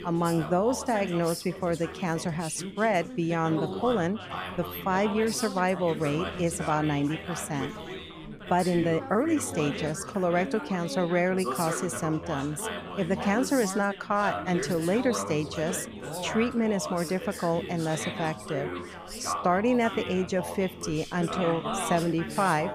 among those diagnosed before the cancer has spread beyond the colon, the five year survival rate is about 90%. But in the early stages, colorectal cancer rarely causes symptoms. If the cancer is not caught until later stages, treatment is more difficult and less effective. Starting at the age of 50 until 75,